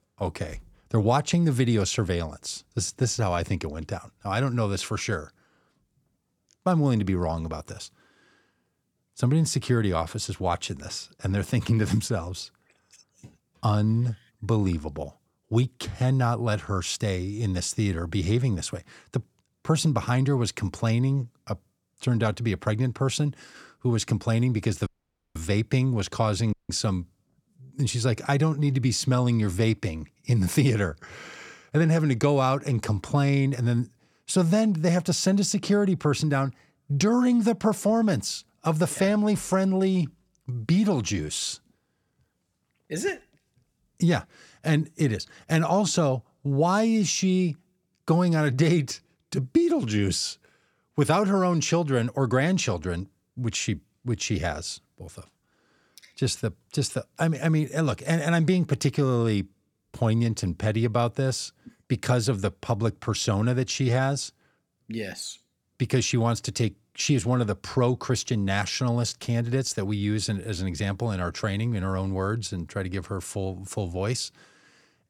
Okay, they're watching the video surveillance. This, this is how I think it went down. Now I don't know this for sure. but I'm willing to be wrong about this. Somebody in the security office is watching this, and they're thinking to themselves, "Unbelievable! We cannot let her stay in this theater behaving this way." The person behind her was complaining. It turned out to be a pregnant person who was complaining because the vaping was causing some. And she's like, I don't need to be smelling your vaping in the theater, and then having to go out and complain, and then so then they have to send a security person down during the performance of the family friendly Beetlejuice. Is it? Yeah, and it is. And also, why is she going on a date to Beetlejuice without her own children or grandchildren, which she which she has both of. Just the, just the, I mean, I mean, look, and, and I'm being particularly poignant and petty about this because of the public persona that she has. Yes, because she wants to take. She is one of the pro Christian nationalist candidates that we use in, as an example in our training, in our own words, and try to give her full full voice.